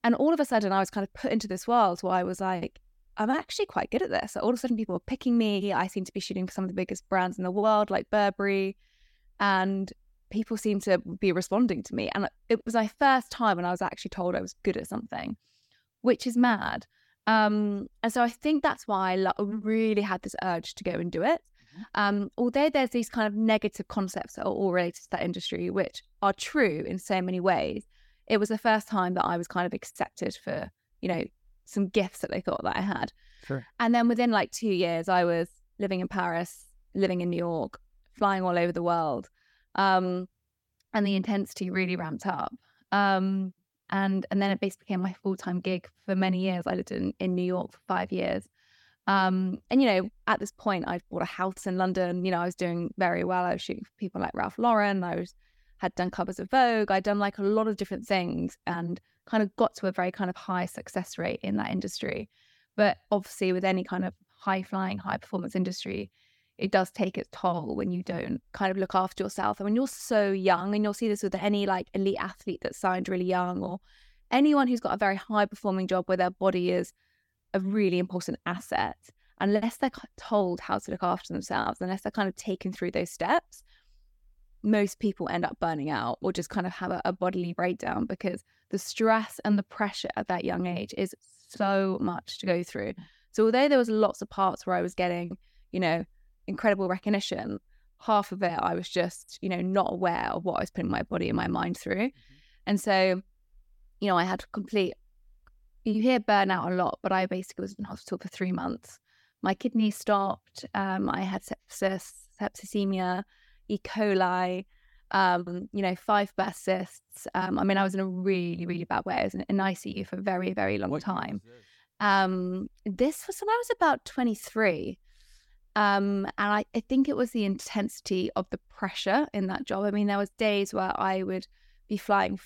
And all of a sudden, I was kind of put into this world where I was like, I'm actually quite good at this. So all of a sudden, people were picking me. I seem to be shooting for some of the biggest brands in the world, like Burberry. And people seem to be responding to me. And it was my first time when I was actually told I was good at something, which is mad. Um, and so I think that's why I really had this urge to go and do it. Um, although there's these kind of negative concepts that are all related to that industry which are true in so many ways it was the first time that i was kind of accepted for you know some gifts that they thought that i had sure. and then within like two years i was living in paris living in new york flying all over the world um, and the intensity really ramped up um, and and then it basically became my full-time gig for many years i lived in, in new york for five years um, and you know, at this point, I bought a house in London. You know, I was doing very well. I was shooting for people like Ralph Lauren. I was had done covers of Vogue. I'd done like a lot of different things, and kind of got to a very kind of high success rate in that industry. But obviously, with any kind of high flying, high performance industry, it does take its toll when you don't kind of look after yourself. I and mean, when you're so young, and you'll see this with any like elite athlete that signed really young, or anyone who's got a very high performing job where their body is a really important asset unless they're told how to look after themselves unless they're kind of taken through those steps most people end up burning out or just kind of have a, a bodily breakdown because the stress and the pressure at that young age is so much to go through so although there was lots of parts where i was getting you know incredible recognition half of it i was just you know not aware of what i was putting my body and my mind through mm-hmm. and so you know i had to complete you hear burnout a lot, but I basically was in hospital for three months. My kidney stopped. Um, I had sepsis, sepsisemia, E. coli. Um, you know, five birth cysts. Um, I mean, I was in a really, really bad way. I was in an ICU for a very, very long right. time. Um, this was when I was about twenty-three, um, and I, I think it was the intensity of the pressure in that job. I mean, there was days where I would be flying